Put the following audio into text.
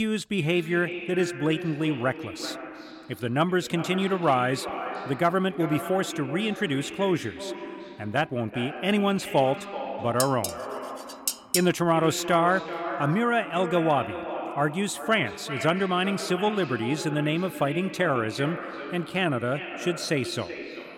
behavior that is blatantly reckless. If the numbers continue to rise, the government will be forced to reintroduce closures. And that won't be anyone's fault but our own. In the Toronto Star, Amira El Gawabi argues France is undermining civil liberties in the name of fighting terrorism, and Canada should say so.